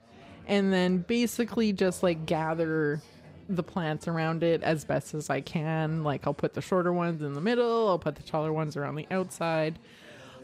and then basically just like gather the plants around it as best as i can like i'll put the shorter ones in the middle i'll put the taller ones around the outside